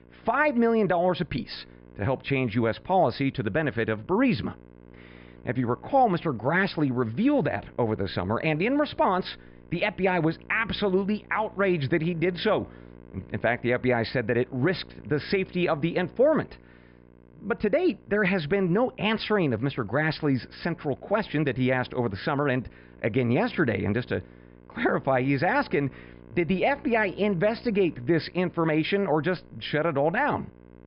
$5 million apiece to help change U.S. policy to the benefit of Burisma? Now, if you recall, Mr. Grassley revealed that over the summer, and in response, the FBI was absolutely outraged that he did so. In fact, the FBI said that it risked the safety of the informant. But to date, there has been no answering of Mr. Grassley's central question that he asked over the summer and again yesterday, and just a Clarify, he's asking, did the FBI investigate this information or just shut it all down?